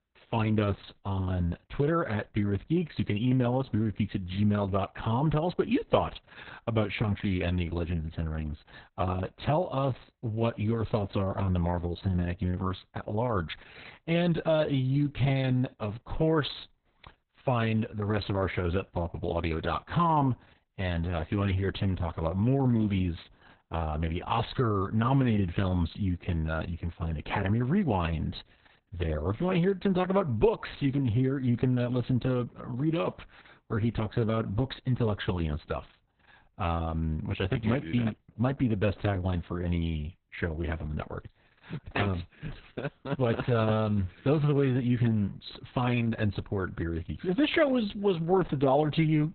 find us on Twitter at Beer with Geeks. You can email us, beer with geeks at gmail.com. Tell us what you thought about Shang-Chi and the Legend of the Ten Rings. Uh, tell us what your thoughts are on the Marvel Cinematic Universe at large. And uh, you can, of course, find the rest of our shows at poppableaudio.com and uh, if you want to hear Tim talk about more movies, uh, maybe Oscar nominated films you can uh, you can find Academy Rewind there or if you want to hear Tim talk about books you can hear you can uh, listen to read up where he talks about books intellectually and stuff um, which I think I do might do be that. might be the best tagline for any show we have on the network thanks, um, but um, those are the ways that you can find and support beer Geeks. if this show was was worth a dollar to you,